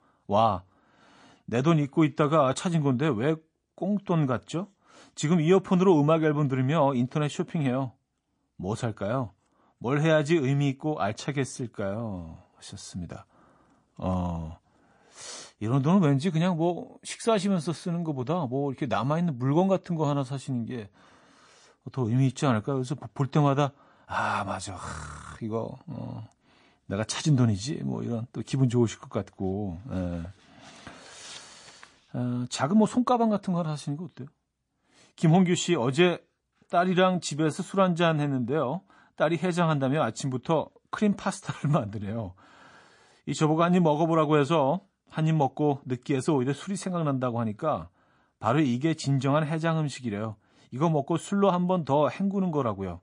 와, 내돈잊고 있다가 찾은 건데 왜 꽁돈 같죠? 지금 이어폰으로 음악 앨범 들으며 인터넷 쇼핑해요. 뭐 살까요? 뭘 해야지 의미 있고 알차게 쓸까요? 하셨습니다. 어... 이런 돈은 왠지 그냥 뭐 식사하시면서 쓰는 것보다 뭐 이렇게 남아 있는 물건 같은 거 하나 사시는 게더 의미있지 않을까요? 그래서 볼 때마다 아 맞아 이거 어, 내가 찾은 돈이지 뭐 이런 또 기분 좋으실 것 같고 에. 에, 작은 뭐 손가방 같은 걸 하시는 게 어때요? 김홍규 씨 어제 딸이랑 집에서 술한잔 했는데요. 딸이 해장한다며 아침부터 크림 파스타를 만들어요. 이 저보고 한입 먹어보라고 해서. 한입 먹고 느끼해서 오히려 술이 생각난다고 하니까 바로 이게 진정한 해장 음식이래요 이거 먹고 술로 한번더 헹구는 거라고요